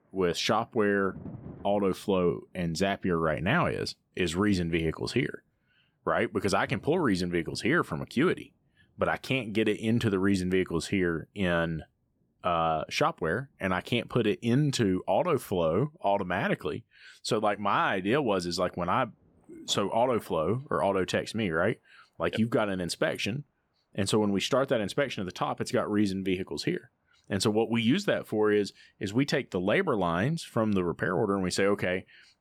with Shopware Autoflow and Zapier right now is, is Reason Vehicles here, right? Because I can pull Reason Vehicles here from Acuity, but I can't get it into the Reason Vehicles here in uh, Shopware and I can't put it into Autoflow automatically. So, like, my idea was, is like when I, so Autoflow or Auto Text Me, right? Like, you've got an inspection. And so when we start that inspection at the top, it's got Reason Vehicles here. And so what we use that for is, is we take the labor lines from the repair order and we say, okay,